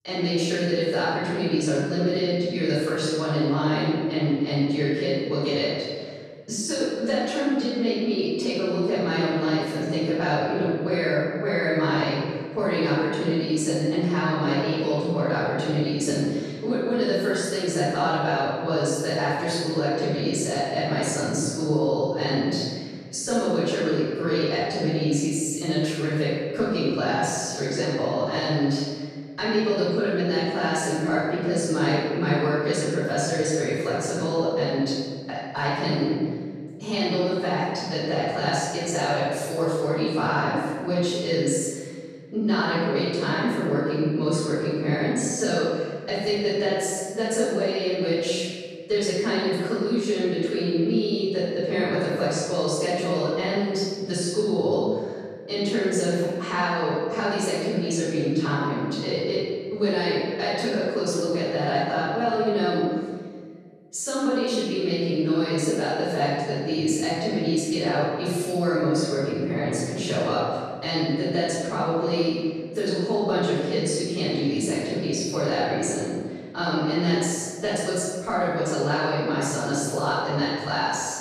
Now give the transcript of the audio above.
and make sure that if the opportunities are limited you're the first one in line and and your kid will get it so that term did make me take a look at my own life and think about, you know, where where am I hoarding opportunities and, and how am I able to hoard opportunities and w- one of the first things I thought about was the after school activities at, at my son's school and some of which are really great activities he's in a terrific cooking class for example and I'm able to put him in that class in part because my my work as a professor is very flexible and I, I can handle the fact that that class gets out at 4:45 which is not a great time for working most working parents so i think that that's that's a way in which there's a kind of collusion between me the, the parent with a flexible schedule and the school in terms of how how these activities are being timed it, it when i i took a close look at that i thought well you know Somebody should be making noise about the fact that these activities get out before most working parents could show up, and that that's probably there's a whole bunch of kids who can't do these activities for that reason, um, and that's that's what's part of what's allowing my son a slot in that class.